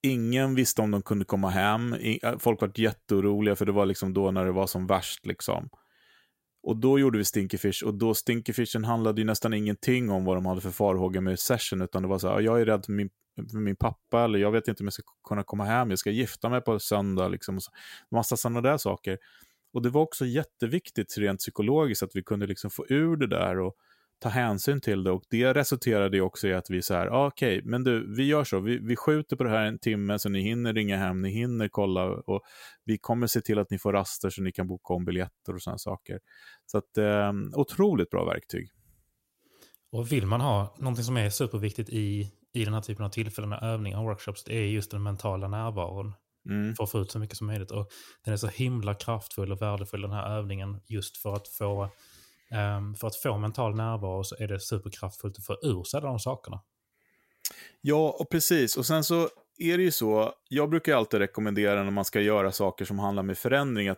ingen visste om de kunde komma hem, folk var jätteoroliga för det var liksom då när det var som värst liksom. Och då gjorde vi Stinky fish, och då Fish handlade ju nästan ingenting om vad de hade för farhågor med session, utan det var så här, jag är rädd för min, för min pappa, eller jag vet inte om jag ska kunna komma hem, jag ska gifta mig på söndag, liksom. Så. massa sådana där saker. Och det var också jätteviktigt rent psykologiskt, att vi kunde liksom få ur det där, och ta hänsyn till det och det resulterade ju också i att vi så här, okay, men du vi gör så, vi, vi skjuter på det här en timme så ni hinner ringa hem, ni hinner kolla och vi kommer se till att ni får raster så ni kan boka om biljetter och sådana saker. Så att, eh, otroligt bra verktyg. Och vill man ha någonting som är superviktigt i, i den här typen av och övningar och workshops, det är just den mentala närvaron. Mm. För att få ut så mycket som möjligt och den är så himla kraftfull och värdefull den här övningen just för att få Um, för att få mental närvaro så är det superkraftfullt att få ur de sakerna. Ja, och precis. Och sen så är det ju så, jag brukar ju alltid rekommendera när man ska göra saker som handlar med förändring